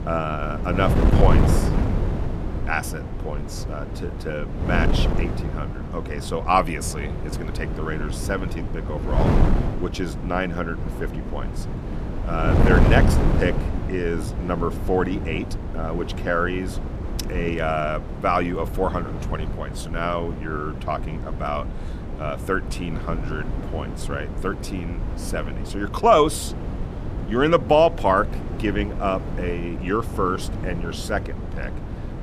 uh, enough points, asset points, uh, to, to match 1800. Okay. So obviously it's going to take the Raiders' 17th pick overall. Which is 950 points. Uh, their next pick is number 48, uh, which carries a uh, value of 420 points. So now you're talking about uh, 1,300 points, right? 1,370. So you're close. You're in the ballpark, giving up a your first and your second pick,